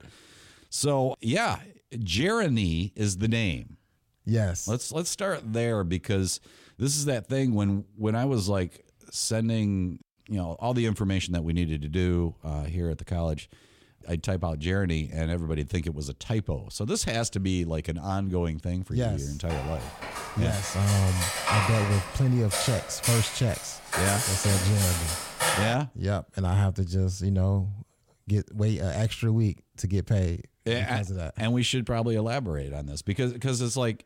So, yeah, Jeremy is the name. Yes, let's let's start there because this is that thing when when I was like sending you know all the information that we needed to do uh, here at the college. I'd type out Jeremy and everybody'd think it was a typo. So this has to be like an ongoing thing for yes. you your entire life. Yeah. Yes. Um I dealt with plenty of checks, first checks. Yeah. That said Jeremy. Yeah? Yep. And I have to just, you know, get wait an extra week to get paid. Yeah. Because of that. And we should probably elaborate on this because, because it's like